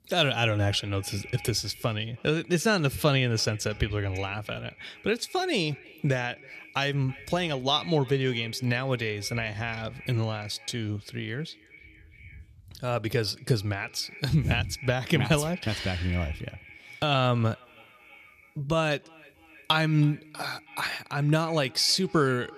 I don't, I don't actually know if this is funny. It's not funny in the sense that people are going to laugh at it. But it's funny that I'm playing a lot more video games nowadays than I have in the last two, three years. Uh, because because Matt's Matt's back in Matt's, my life. Matt's back in your life. Yeah. Um, but I'm uh, I'm not like super